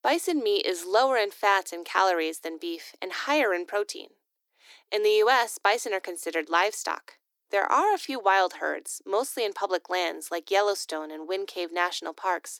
Bison meat is lower in fat and calories than beef and higher in protein. In the US, bison are considered livestock. There are a few wild herds, mostly in public lands like Yellowstone and Wind Cave National Parks,